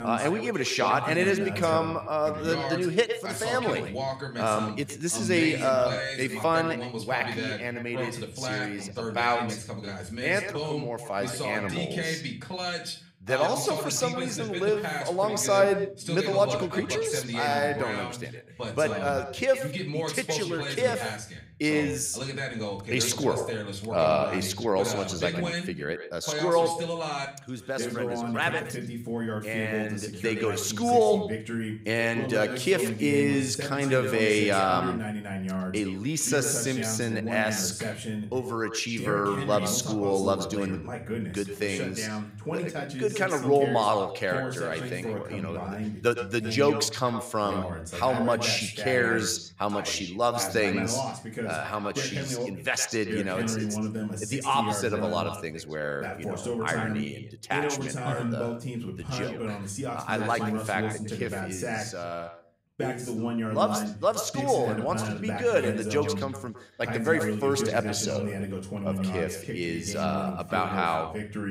uh, and we gave it a shot, and it has become uh, the the new hit for the family. Um, it's this is a um, a fun wacky animated series about. Anthropomorphized animals that also, for some reason, live alongside mythological creatures? I don't understand it. But uh Kif, the titular Kiff, is a squirrel. Uh, a squirrel, so much as I can figure it. A squirrel whose best friend is a rabbit. And they go to school. And uh Kiff is kind of a um a Lisa Simpson-esque overachiever loves school, loves doing the good things, the good kind of role model character. I think, well, you know, the, the, the jokes come from how much she cares, how much she loves things, uh, how much she's invested. You know, it's, it's the opposite of a lot of things where, you know, irony and detachment are mm-hmm. the, the joke. Uh, I like the fact that Kiff is, uh, is loves loves school and wants to be good and the jokes come from like the very first episode of kiff is uh about how